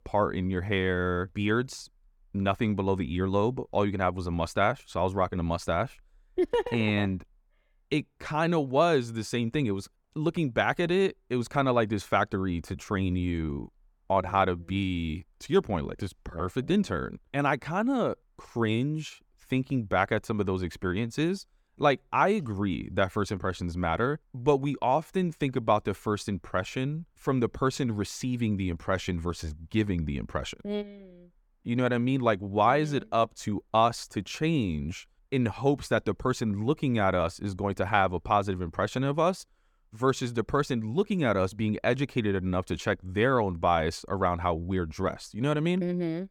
part in your hair beards nothing below the earlobe all you can have was a mustache so i was rocking a mustache and it kind of was the same thing it was looking back at it it was kind of like this factory to train you on how to be to your point like this perfect intern and i kind of cringe thinking back at some of those experiences like I agree that first impressions matter, but we often think about the first impression from the person receiving the impression versus giving the impression. Mm-hmm. You know what I mean? Like why is it up to us to change in hopes that the person looking at us is going to have a positive impression of us versus the person looking at us being educated enough to check their own bias around how we're dressed. You know what I mean? Mm-hmm. Mm-hmm.